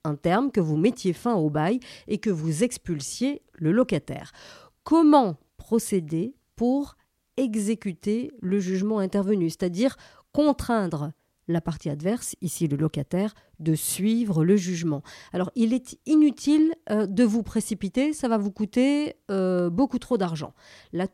un terme, que vous mettiez fin au bail et que vous expulsiez le locataire. Comment procéder pour exécuter le jugement intervenu, c'est-à-dire contraindre la partie adverse, ici le locataire, de suivre le jugement. Alors il est inutile euh, de vous précipiter, ça va vous coûter euh, beaucoup trop d'argent. La